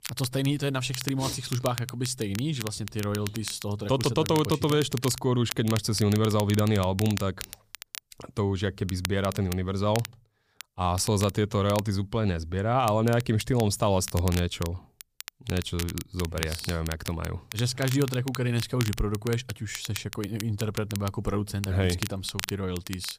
A to stejný, to je na všech streamovacích službách akoby stejný, že vlastne tie royalties z toho toto, <toto, toto, toto, vieš, toto skôr už, keď máš cez Univerzál vydaný album, tak to už aké keby zbiera ten Univerzál. A sa so za tieto royalties úplne nezbiera, ale nejakým štýlom stále z toho niečo. Niečo zoberie, neviem, jak to majú. Že z každého tracku, ktorý dneska už produkuješ, ať už seš ako interpret nebo ako producent, tak hej. vždycky tam sú tie royalties.